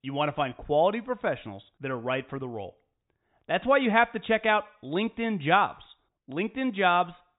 you want to find quality professionals that are right for the role. That's why you have to check out LinkedIn Jobs. LinkedIn Jobs